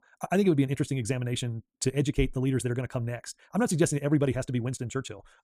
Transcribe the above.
I think it would be an interesting examination to educate the leaders that are going to come next I'm not suggesting that everybody has to be Winston Churchill